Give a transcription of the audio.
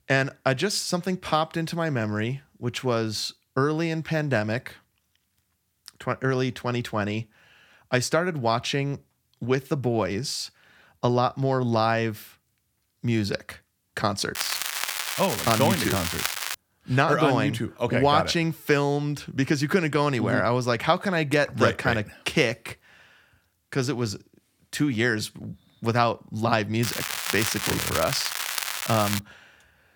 and I just something popped into my memory, which was early in pandemic, tw- early twenty twenty. I started watching. With the boys, a lot more live music concerts. Oh, like on going YouTube. to concerts? Not or going to. Okay. Watching filmed because you couldn't go anywhere. Mm-hmm. I was like, how can I get that right, kind right. of kick? Because it was two years without live music, basically, totally. for us. Um,